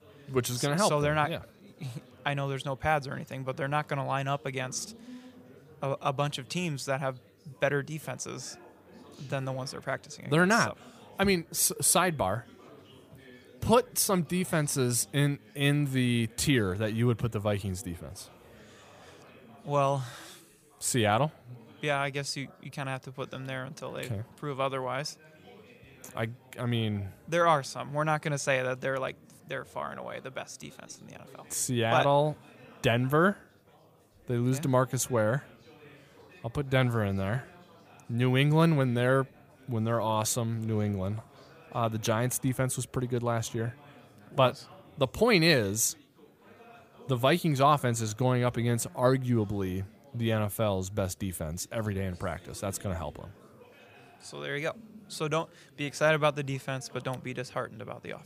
Which is going to help. So, so they're not yeah. I know there's no pads or anything, but they're not going to line up against a, a bunch of teams that have better defenses than the ones they're practicing against. They're not. So. I mean, s- sidebar, put some defenses in in the tier that you would put the Vikings defense well seattle yeah i guess you, you kind of have to put them there until they okay. prove otherwise I, I mean there are some we're not going to say that they're like they're far and away the best defense in the nfl seattle but, denver they lose to yeah. marcus ware i'll put denver in there new england when they're when they're awesome new england uh, the giants defense was pretty good last year but the point is the vikings offense is going up against arguably the nfl's best defense every day in practice that's going to help them so there you go so don't be excited about the defense but don't be disheartened about the